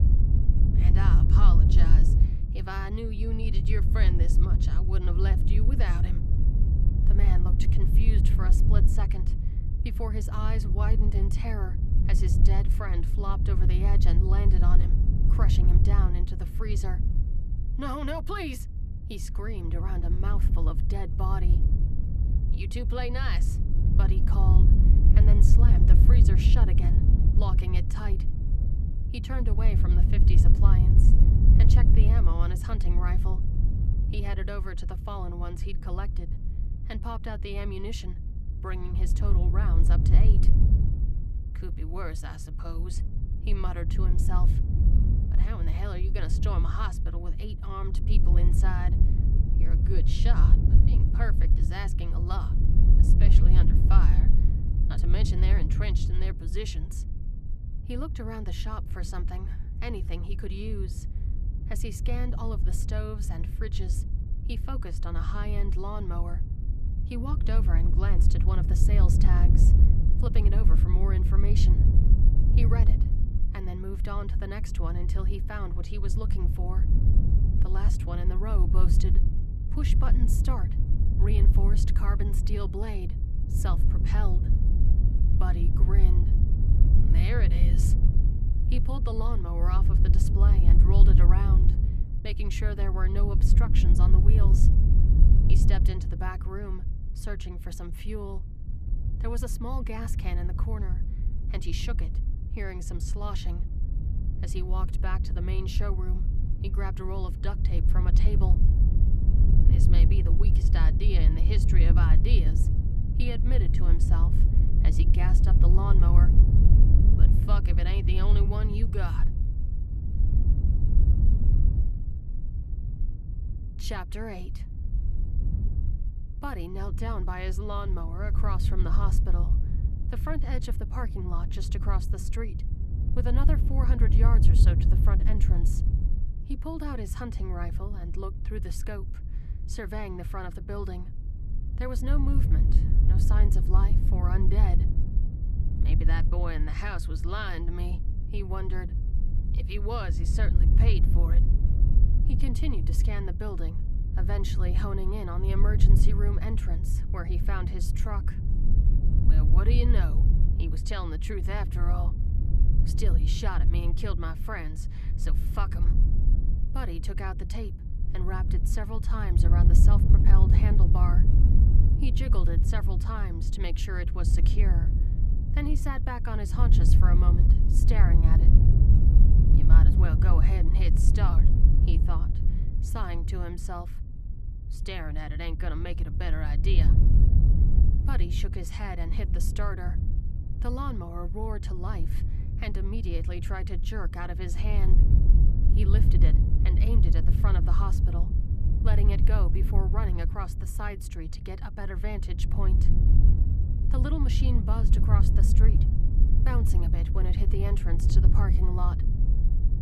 And I apologize. If I knew you needed your friend this much, I wouldn't have left you without him. The man looked confused for a split second, before his eyes widened in terror as his dead friend flopped over the edge and landed on him, crushing him down into the freezer. No, no, please! He screamed around a mouthful of dead body. You two play nice, Buddy called, and then slammed the freezer shut again, locking it tight. He turned away from the 50's appliance and checked the ammo on his hunting rifle. He headed over to the fallen ones he'd collected and popped out the ammunition, bringing his total rounds up to eight. Could be worse, I suppose, he muttered to himself. How in the hell are you going to storm a hospital with eight armed people inside? You're a good shot, but being perfect is asking a lot, especially under fire. Not to mention they're entrenched in their positions. He looked around the shop for something, anything he could use. As he scanned all of the stoves and fridges, he focused on a high end lawnmower. He walked over and glanced at one of the sales tags, flipping it over for more information. He read it. And then moved on to the next one until he found what he was looking for. The last one in the row boasted push button start, reinforced carbon steel blade, self propelled. Buddy grinned. There it is. He pulled the lawnmower off of the display and rolled it around, making sure there were no obstructions on the wheels. He stepped into the back room, searching for some fuel. There was a small gas can in the corner, and he shook it. Hearing some sloshing. As he walked back to the main showroom, he grabbed a roll of duct tape from a table. This may be the weakest idea in the history of ideas, he admitted to himself as he gassed up the lawnmower. But fuck if it ain't the only one you got. Chapter 8 Buddy knelt down by his lawnmower across from the hospital. The front edge of the parking lot just across the street, with another 400 yards or so to the front entrance. He pulled out his hunting rifle and looked through the scope, surveying the front of the building. There was no movement, no signs of life or undead. Maybe that boy in the house was lying to me, he wondered. If he was, he certainly paid for it. He continued to scan the building, eventually honing in on the emergency room entrance where he found his truck. Well, what do you know? He was telling the truth after all. Still, he shot at me and killed my friends, so fuck him. Buddy took out the tape and wrapped it several times around the self propelled handlebar. He jiggled it several times to make sure it was secure. Then he sat back on his haunches for a moment, staring at it. You might as well go ahead and hit start, he thought, sighing to himself. Staring at it ain't gonna make it a better idea. Buddy shook his head and hit the starter. The lawnmower roared to life and immediately tried to jerk out of his hand. He lifted it and aimed it at the front of the hospital, letting it go before running across the side street to get a better vantage point. The little machine buzzed across the street, bouncing a bit when it hit the entrance to the parking lot.